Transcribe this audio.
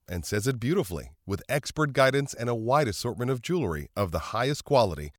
and says it beautifully, with expert guidance and a wide assortment of jewelry of the highest quality